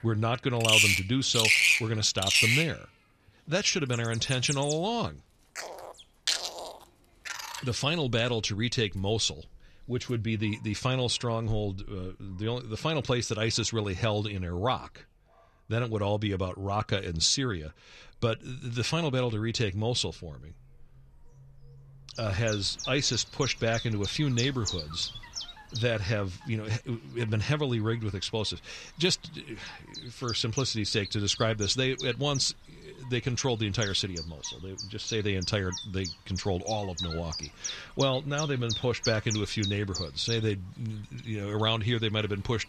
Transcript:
we're not going to allow them to do so we're going to stop them there that should have been our intention all along the final battle to retake mosul which would be the, the final stronghold uh, the only the final place that isis really held in iraq then it would all be about Raqqa and Syria. But the final battle to retake Mosul forming uh, has ISIS pushed back into a few neighborhoods. That have you know have been heavily rigged with explosives. Just for simplicity's sake, to describe this, they at once they controlled the entire city of Mosul. They just say they entire they controlled all of Milwaukee. Well, now they've been pushed back into a few neighborhoods. Say they you know around here they might have been